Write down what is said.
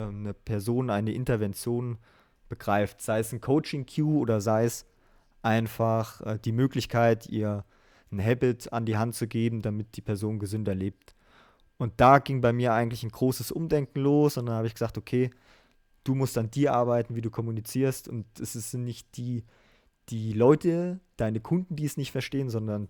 Person eine Intervention begreift, sei es ein Coaching Q oder sei es einfach die Möglichkeit ihr ein Habit an die Hand zu geben, damit die Person gesünder lebt. Und da ging bei mir eigentlich ein großes Umdenken los und dann habe ich gesagt, okay, du musst an dir arbeiten, wie du kommunizierst und es sind nicht die die Leute, deine Kunden, die es nicht verstehen, sondern